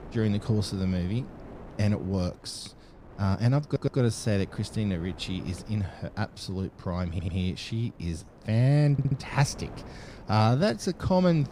during the course of the movie and it works uh, and i've got to say that christina ritchie is in her absolute prime here she is fantastic uh, that's a common